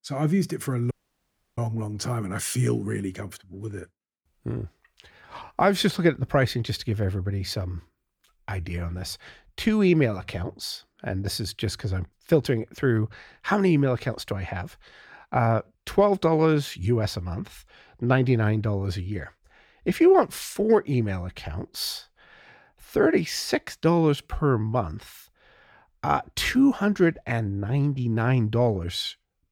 so i've used it for a long long time and i feel really comfortable with it hmm. I was just looking at the pricing just to give everybody some idea on this. Two email accounts, and this is just because I'm filtering it through how many email accounts do I have? Uh $12 US a month, $99 a year. If you want four email accounts, $36 per month, uh